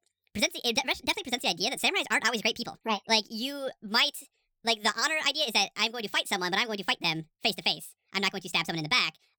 presents the it de- definitely presents the idea that samurai's aren't always great people right like you might like the honor idea is that i'm going to fight someone but i'm going to fight them face to face i'm not going to stab someone in the back